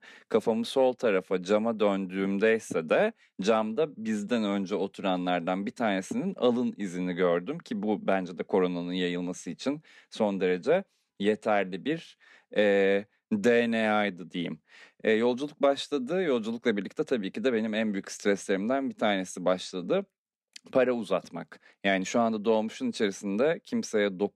Kafamı sol tarafa cama döndüğümde ise de camda bizden önce oturanlardan bir tanesinin alın izini gördüm ki bu bence de koronanın yayılması için son derece yeterli bir... Ee, DNA'ydı diyeyim. E, yolculuk başladı. Yolculukla birlikte tabii ki de benim en büyük streslerimden bir tanesi başladı. Para uzatmak. Yani şu anda doğmuşun içerisinde kimseye